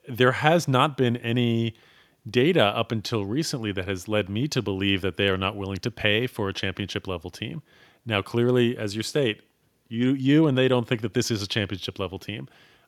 there has not been any Data up until recently that has led me to believe that they are not willing to pay for a championship-level team. Now, clearly, as your state, you you and they don't think that this is a championship-level team.